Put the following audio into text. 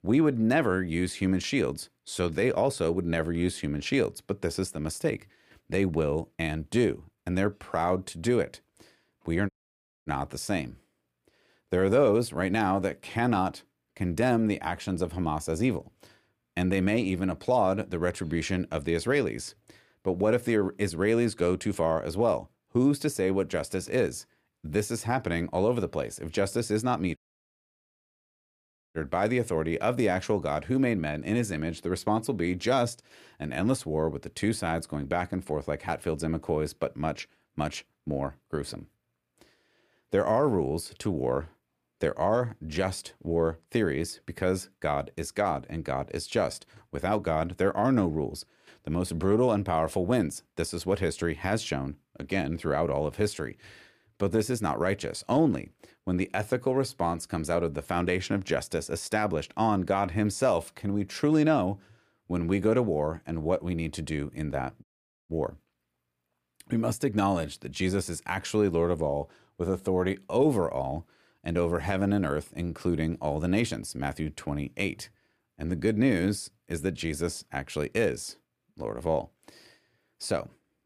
we would never use human shields, so they also would never use human shields, but this is the mistake. They will and do, and they're proud to do it. We are not the same. There are those right now that cannot condemn the actions of Hamas as evil. And they may even applaud the retribution of the Israelis. But what if the Israelis go too far as well? Who's to say what justice is? This is happening all over the place. If justice is not metered by the authority of the actual God who made men in his image, the response will be just an endless war with the two sides going back and forth like Hatfield's and McCoy's, but much, much more gruesome. There are rules to war. There are just war theories because God is God and God is just. Without God, there are no rules. The most brutal and powerful wins. This is what history has shown, again, throughout all of history. But this is not righteous. Only when the ethical response comes out of the foundation of justice established on God Himself can we truly know when we go to war and what we need to do in that war. We must acknowledge that Jesus is actually Lord of all with authority over all and over heaven and earth including all the nations Matthew 28. And the good news is that Jesus actually is Lord of all. So,